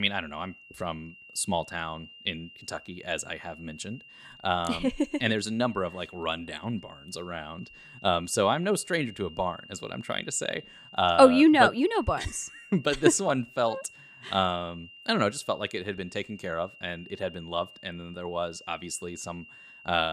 mean, I don't know. I'm from a small town in Kentucky, as I have mentioned, um, and there's a number of like rundown barns around. Um, so I'm no stranger to a barn, is what I'm trying to say. Uh, oh, you know, but, you know barns. but this one felt, um, I don't know, it just felt like it had been taken care of and it had been loved, and then there was obviously some.